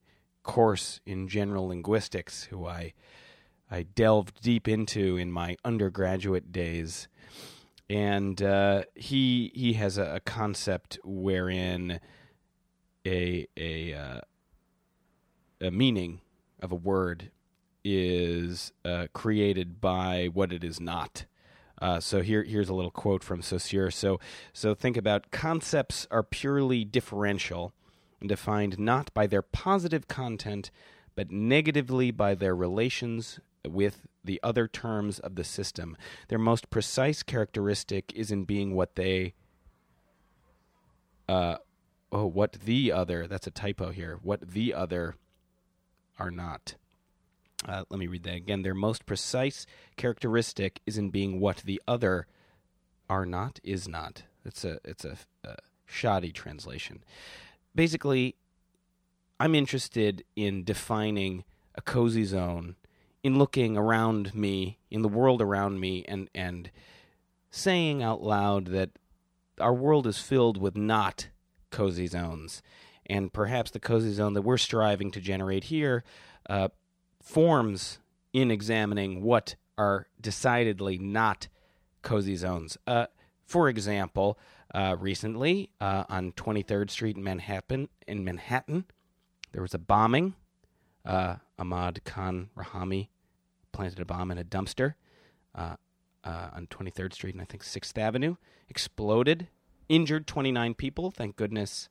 Course in general linguistics, who I, I delved deep into in my undergraduate days. And uh, he, he has a, a concept wherein a, a, uh, a meaning of a word is uh, created by what it is not. Uh, so here, here's a little quote from Saussure. So, so think about concepts are purely differential. Defined not by their positive content, but negatively by their relations with the other terms of the system. Their most precise characteristic is in being what they. Uh, oh, what the other. That's a typo here. What the other are not. Uh, let me read that again. Their most precise characteristic is in being what the other are not is not. It's a. It's a, a shoddy translation. Basically, I'm interested in defining a cozy zone, in looking around me in the world around me, and and saying out loud that our world is filled with not cozy zones, and perhaps the cozy zone that we're striving to generate here uh, forms in examining what are decidedly not cozy zones. Uh, for example. Uh, recently, uh, on 23rd Street in Manhattan, in Manhattan, there was a bombing. Uh, Ahmad Khan Rahami planted a bomb in a dumpster uh, uh, on 23rd Street and I think Sixth Avenue. Exploded, injured 29 people. Thank goodness,